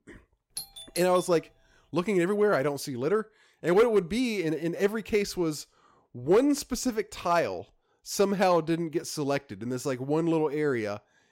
and i was like looking at everywhere i don't see litter and what it would be in in every case was one specific tile somehow didn't get selected in this like one little area